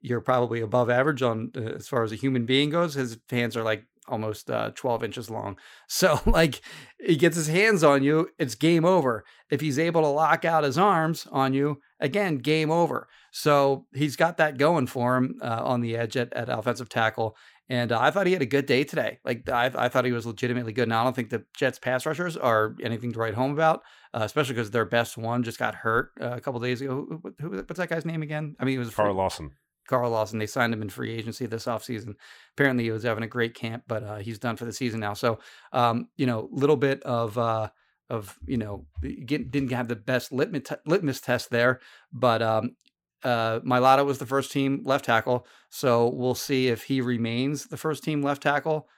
you're probably above average on uh, as far as a human being goes his hands are like almost uh, 12 inches long so like he gets his hands on you it's game over if he's able to lock out his arms on you again game over so he's got that going for him uh, on the edge at, at offensive tackle and uh, i thought he had a good day today like i, I thought he was legitimately good and i don't think the jets pass rushers are anything to write home about uh, especially because their best one just got hurt uh, a couple of days ago who, who, who, what's that guy's name again i mean it was Carl lawson Carl and They signed him in free agency this offseason. Apparently, he was having a great camp, but uh, he's done for the season now. So, um, you know, a little bit of uh, of you know didn't have the best litmus test there. But Mylata um, uh, was the first team left tackle. So we'll see if he remains the first team left tackle